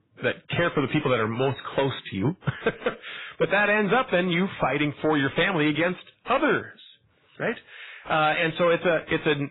that care for the people that are most close to you. but that ends up then you fighting for your family against others, right? Uh, and so it's a, it's a,